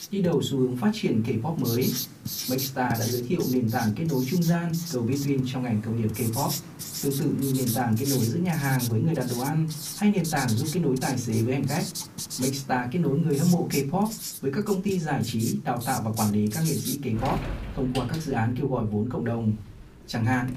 đi đầu xu hướng phát triển K-pop mới. Makestar đã giới thiệu nền tảng kết nối trung gian, cầu bí tuyên trong ngành công nghiệp K-pop, tương tự như nền tảng kết nối giữa nhà hàng với người đặt đồ ăn hay nền tảng giúp kết nối tài xế với hành khách Mixstar kết nối người hâm mộ K-pop với các công ty giải trí, đào tạo và quản lý các nghệ sĩ K-pop thông qua các dự án kêu gọi vốn cộng đồng. Chẳng hạn,